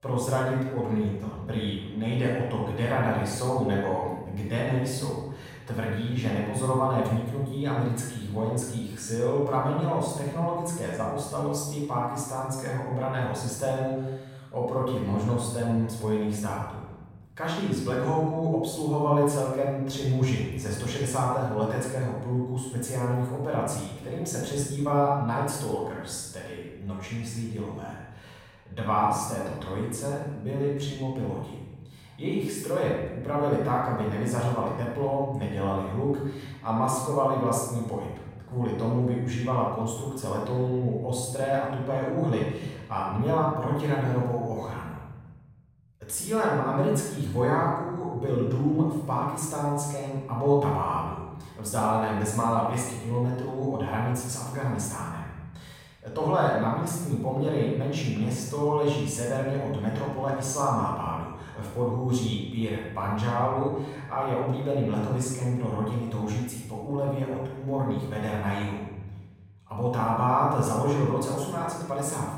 odmítl. Prý nejde o to, kde radary jsou nebo kde nejsou. Tvrdí, že nepozorované vniknutí amerických vojenských sil pramenilo z technologické zaostalosti pákistánského obraného systému oproti možnostem Spojených států. Každý z Blackhawků obsluhovali celkem tři muži ze 160. leteckého pluku speciálních operací, kterým se přezdívá Night Stalkers, tedy noční slídilové. Dva z této trojice byli přímo piloti. Jejich stroje upravili tak, aby nevyzařovali teplo, nedělali hluk a maskovali vlastní pohyb. Kvůli tomu využívala konstrukce letounů ostré a tupé úhly a měla protiradarovou ochranu. Cílem amerických vojáků byl dům v pakistánském Abotabádu, vzdáleném bezmála 200 kilometrů od hranic s Afghánistánem. Tohle na místní poměry menší město leží severně od metropole Islámábádu v podhůří Pír Panžálu a je oblíbeným letoviskem pro rodiny toužící po úlevě od úmorných veder na jihu. Abotábát založil v roce